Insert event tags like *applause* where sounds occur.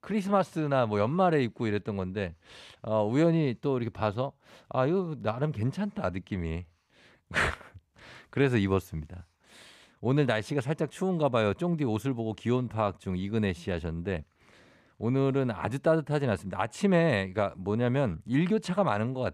크리스마스나 뭐 연말에 입고 이랬던 건데, 어, 우연히 또 이렇게 봐서, 아, 이거 나름 괜찮다, 느낌이. *laughs* 그래서 입었습니다. 오늘 날씨가 살짝 추운가 봐요. 쫑디 옷을 보고 기온 파악 중 이근혜 씨 하셨는데, 오늘은 아주 따뜻하지는 않습니다. 아침에, 뭐냐면, 일교차가 많은 것